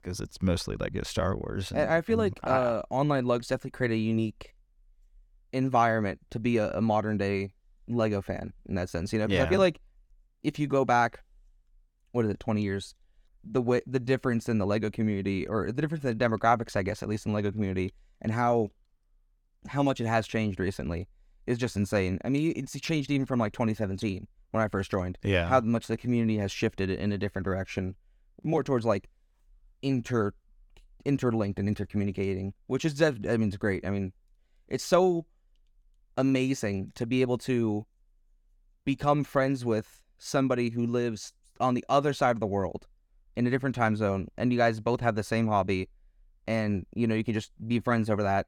it's mostly Lego like Star Wars. And, I feel like and, uh, online lugs definitely create a unique. Environment to be a, a modern day Lego fan in that sense, you know. Yeah. I feel like if you go back, what is it, twenty years? The way the difference in the Lego community or the difference in the demographics, I guess, at least in the Lego community, and how how much it has changed recently is just insane. I mean, it's changed even from like 2017 when I first joined. Yeah, how much the community has shifted in a different direction, more towards like inter interlinked and intercommunicating, which is def- I mean, it's great. I mean, it's so amazing to be able to become friends with somebody who lives on the other side of the world in a different time zone and you guys both have the same hobby and you know you can just be friends over that